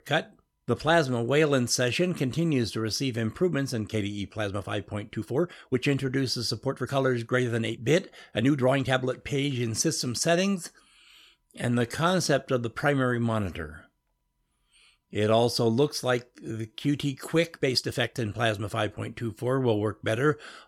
The Plasma Wayland session continues to receive improvements in KDE Plasma 5.24, which introduces support for colors greater than 8 bit, a new drawing tablet page in system settings, and the concept of the primary monitor. It also looks like the Qt Quick based effect in Plasma 5.24 will work better